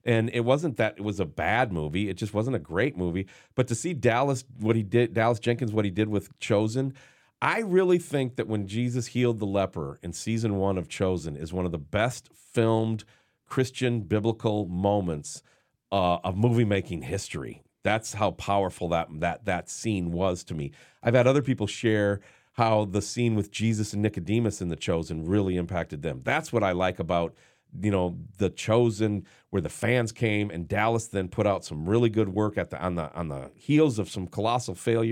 And it wasn't that it was a bad movie. It just wasn't a great movie. But to see Dallas what he did, Dallas Jenkins, what he did with Chosen, I really think that when Jesus healed the leper in season one of Chosen is one of the best filmed Christian biblical moments uh, of movie making history. That's how powerful that that that scene was to me. I've had other people share. How the scene with Jesus and Nicodemus in the Chosen really impacted them. That's what I like about you know the Chosen, where the fans came and Dallas then put out some really good work at the on the on the heels of some colossal